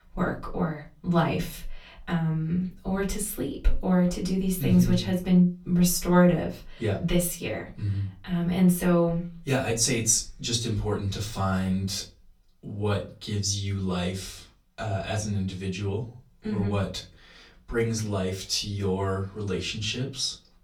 work or life, um, or to sleep or to do these things, mm-hmm. which has been restorative yeah. this year. Mm-hmm. Um, and so, yeah, I'd say it's just important to find what gives you life uh, as an individual mm-hmm. or what brings life to your relationships